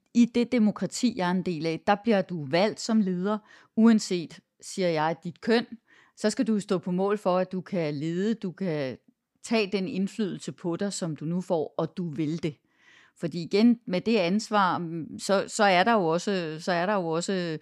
i, det demokrati, jeg er en del af, der bliver du valgt som leder, uanset, siger jeg, at dit køn. Så skal du stå på mål for, at du kan lede, du kan tage den indflydelse på dig, som du nu får, og du vil det. Fordi igen, med det ansvar, så, så er, der jo også, så er der jo også,